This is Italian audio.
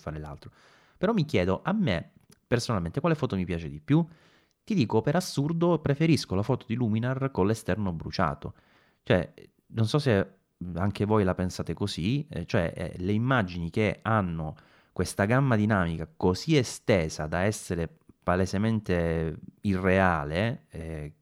fare l'altro, però mi chiedo a me personalmente quale foto mi piace di più? ti dico, per assurdo, preferisco la foto di Luminar con l'esterno bruciato. Cioè, non so se anche voi la pensate così, cioè, le immagini che hanno questa gamma dinamica così estesa da essere palesemente irreale, eh,